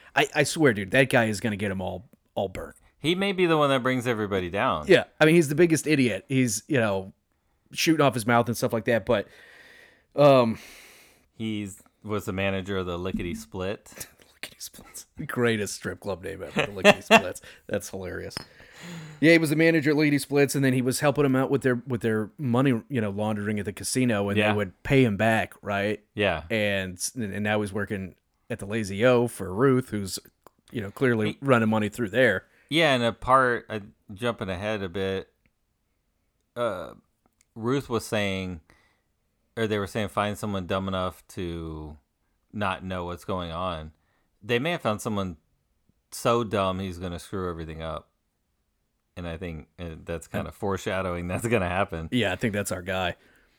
I, I swear, dude, that guy is going to get them all all burnt. He may be the one that brings everybody down. Yeah, I mean, he's the biggest idiot. He's you know, shooting off his mouth and stuff like that. But um, he's was the manager of the Lickety Split. Splits. Greatest strip club name ever. Lickety Splits. That's hilarious. Yeah, he was the manager at Lady Splits, and then he was helping them out with their with their money, you know, laundering at the casino, and yeah. they would pay him back, right? Yeah. And and now he's working at the Lazy O for Ruth, who's you know clearly hey, running money through there. Yeah, and a part jumping ahead a bit, uh, Ruth was saying, or they were saying, find someone dumb enough to not know what's going on they may have found someone so dumb he's going to screw everything up. and i think that's kind of foreshadowing that's going to happen. yeah, i think that's our guy.